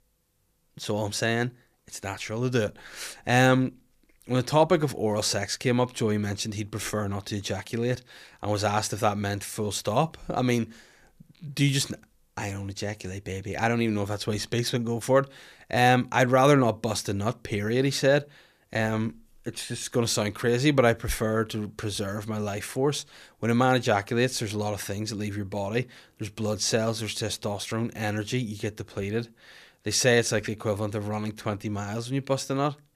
So all I'm saying, it's natural to do it. Um, when the topic of oral sex came up, Joey mentioned he'd prefer not to ejaculate and was asked if that meant full stop. I mean, do you just... I don't ejaculate, baby. I don't even know if that's why he speaks when for it. Um, I'd rather not bust a nut, period, he said. Um, it's just going to sound crazy, but I prefer to preserve my life force. When a man ejaculates, there's a lot of things that leave your body there's blood cells, there's testosterone, energy, you get depleted. They say it's like the equivalent of running 20 miles when you bust a nut.